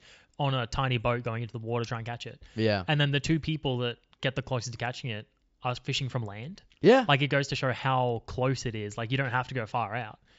on a tiny boat going into the water to try and catch it. Yeah. And then the two people that get the closest to catching it are fishing from land. Yeah. Like it goes to show how close it is. Like you don't have to go far out.